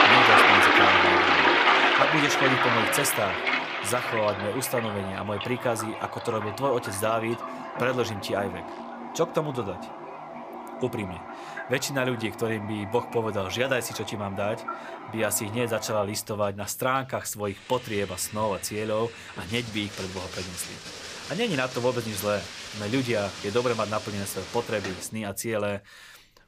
nikto spomedzi kráľov nevyrovnal. Ak budeš chodiť po mojich cestách, zachovať moje ustanovenia a moje príkazy, ako to robil tvoj otec Dávid, predložím ti aj vek. Čo k tomu dodať? Úprimne. Väčšina ľudí, ktorým by Boh povedal, žiadaj si, čo ti mám dať, by asi hneď začala listovať na stránkach svojich potrieb a snov a cieľov a hneď by ich pred Boha predniesli. A není na to vôbec nič zlé. Sme ľudia, je dobré mať naplnené svoje potreby, sny a cieľe.